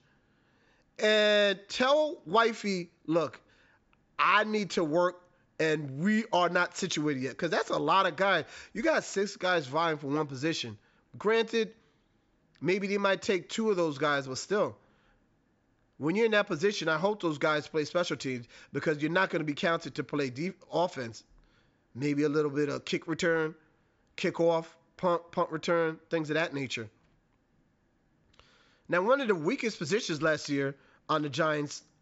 And tell wifey, look, I need to work and we are not situated yet. Because that's a lot of guys. You got six guys vying for one position. Granted, maybe they might take two of those guys, but still, when you're in that position, I hope those guys play special teams because you're not going to be counted to play deep offense. Maybe a little bit of kick return, kickoff. Pump, punt return, things of that nature. Now, one of the weakest positions last year on the Giants'